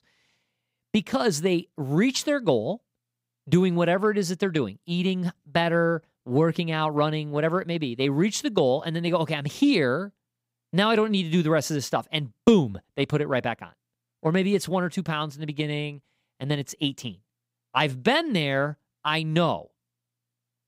Because they reach their goal doing whatever it is that they're doing, eating better. Working out, running, whatever it may be. They reach the goal and then they go, okay, I'm here. Now I don't need to do the rest of this stuff. And boom, they put it right back on. Or maybe it's one or two pounds in the beginning and then it's 18. I've been there. I know.